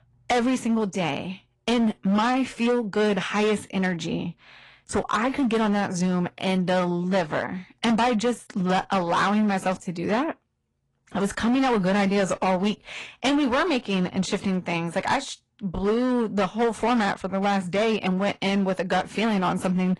every single day in my feel-good highest energy so i could get on that zoom and deliver and by just le- allowing myself to do that i was coming out with good ideas all week and we were making and shifting things like i sh- blew the whole format for the last day and went in with a gut feeling on something